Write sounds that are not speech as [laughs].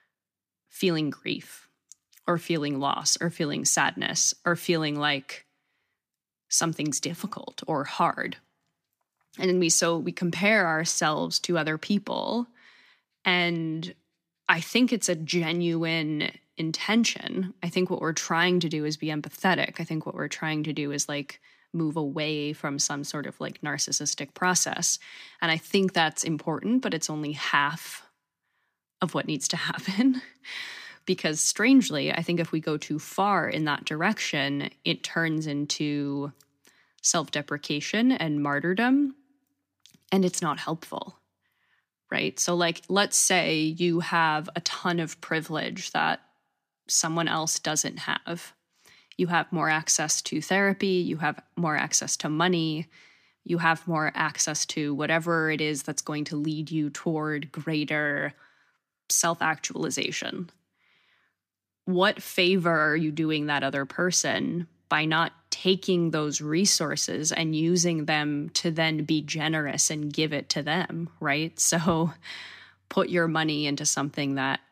feeling grief, or feeling loss, or feeling sadness, or feeling like something's difficult or hard and then we so we compare ourselves to other people and i think it's a genuine intention i think what we're trying to do is be empathetic i think what we're trying to do is like move away from some sort of like narcissistic process and i think that's important but it's only half of what needs to happen [laughs] because strangely i think if we go too far in that direction it turns into self-deprecation and martyrdom and it's not helpful. Right? So like let's say you have a ton of privilege that someone else doesn't have. You have more access to therapy, you have more access to money, you have more access to whatever it is that's going to lead you toward greater self-actualization. What favor are you doing that other person? By not taking those resources and using them to then be generous and give it to them, right? So put your money into something that